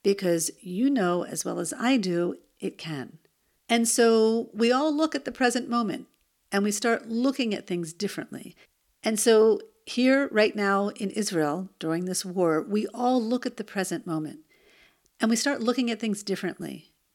because you know as well as I do, it can. And so we all look at the present moment. And we start looking at things differently. And so, here right now in Israel, during this war, we all look at the present moment and we start looking at things differently